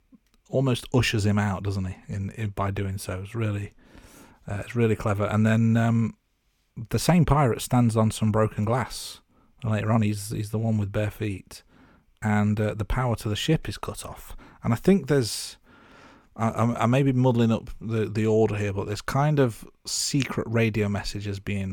almost ushers him out, doesn't he? In, in by doing so, it's really uh, it's really clever. And then um, the same pirate stands on some broken glass. And later on, he's he's the one with bare feet, and uh, the power to the ship is cut off. And I think there's. I, I may be muddling up the the order here, but there's kind of secret radio messages being